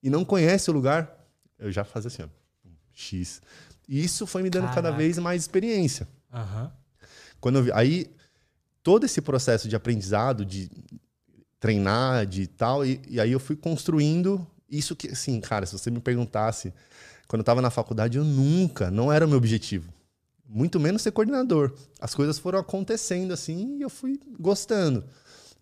e não conhece o lugar? Eu já fazia assim, ó. X. Isso foi me dando Caraca. cada vez mais experiência. Uhum. quando eu vi, Aí, todo esse processo de aprendizado, de treinar, de tal, e, e aí eu fui construindo isso. Que, assim, cara, se você me perguntasse, quando eu estava na faculdade, eu nunca, não era o meu objetivo. Muito menos ser coordenador. As coisas foram acontecendo assim e eu fui gostando.